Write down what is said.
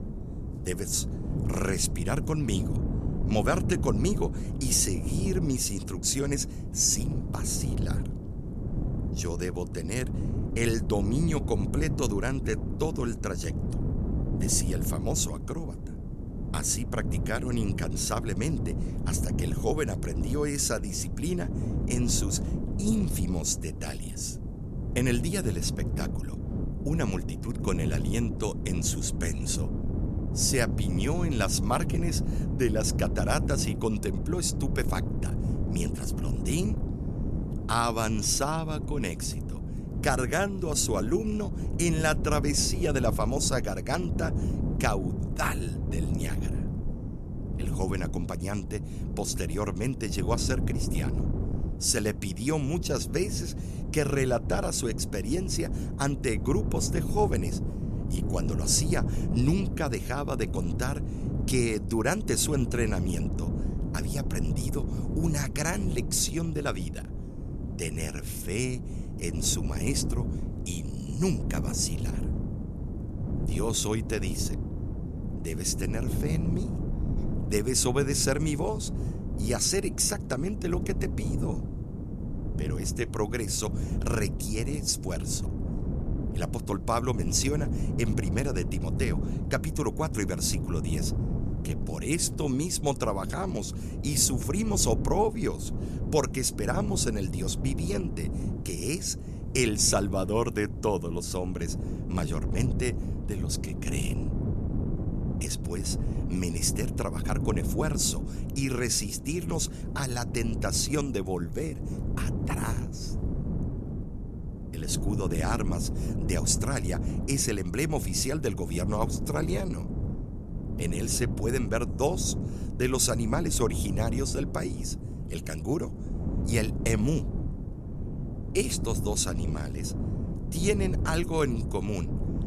Debes respirar conmigo, moverte conmigo y seguir mis instrucciones sin vacilar. Yo debo tener el dominio completo durante todo el trayecto, decía el famoso acróbata. Así practicaron incansablemente hasta que el joven aprendió esa disciplina en sus ínfimos detalles. En el día del espectáculo, una multitud con el aliento en suspenso se apiñó en las márgenes de las cataratas y contempló estupefacta, mientras Blondín avanzaba con éxito, cargando a su alumno en la travesía de la famosa garganta caudal del Niágara. El joven acompañante posteriormente llegó a ser cristiano. Se le pidió muchas veces que relatara su experiencia ante grupos de jóvenes y cuando lo hacía nunca dejaba de contar que durante su entrenamiento había aprendido una gran lección de la vida, tener fe en su maestro y nunca vacilar. Dios hoy te dice, debes tener fe en mí, debes obedecer mi voz, y hacer exactamente lo que te pido. Pero este progreso requiere esfuerzo. El apóstol Pablo menciona en Primera de Timoteo, capítulo 4 y versículo 10, que por esto mismo trabajamos y sufrimos oprobios, porque esperamos en el Dios viviente, que es el salvador de todos los hombres, mayormente de los que creen. Es pues menester trabajar con esfuerzo y resistirnos a la tentación de volver atrás. El escudo de armas de Australia es el emblema oficial del gobierno australiano. En él se pueden ver dos de los animales originarios del país, el canguro y el emú. Estos dos animales tienen algo en común.